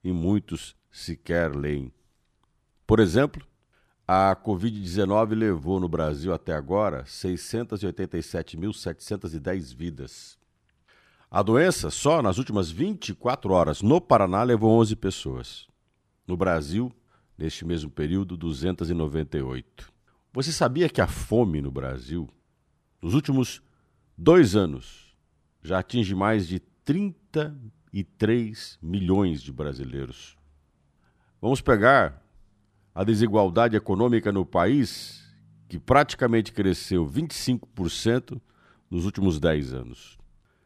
e muitos sequer leem. Por exemplo, a Covid-19 levou no Brasil até agora 687.710 vidas. A doença só nas últimas 24 horas no Paraná levou 11 pessoas. No Brasil, neste mesmo período, 298. Você sabia que a fome no Brasil nos últimos Dois anos já atinge mais de 33 milhões de brasileiros. Vamos pegar a desigualdade econômica no país, que praticamente cresceu 25% nos últimos 10 anos.